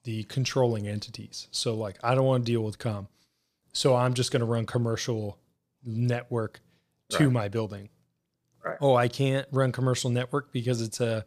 the controlling entities. So, like, I don't want to deal with com, so I'm just going to run commercial network to right. my building. Oh, I can't run commercial network because it's a